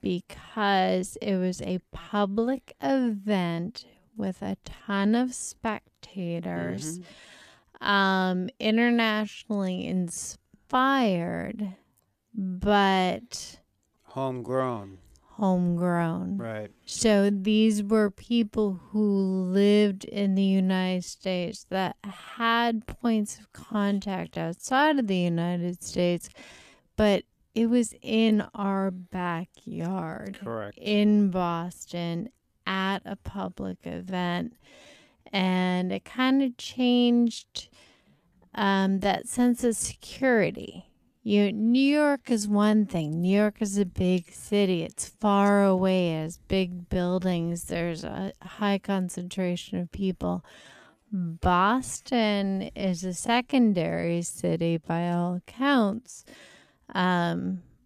because it was a public event with a ton of spectators mm-hmm. um, internationally inspired but homegrown Homegrown. Right. So these were people who lived in the United States that had points of contact outside of the United States, but it was in our backyard Correct. in Boston at a public event. And it kind of changed um, that sense of security. You know, New York is one thing, New York is a big city. It's far away, it has big buildings, there's a high concentration of people. Boston is a secondary city by all accounts. Um,